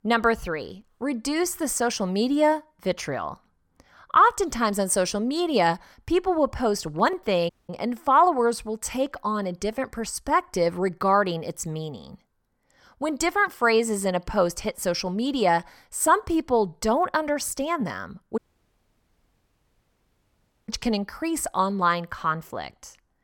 Number three, reduce the social media vitriol. Oftentimes on social media, people will post one thing and followers will take on a different perspective regarding its meaning when different phrases in a post hit social media some people don't understand them which can increase online conflict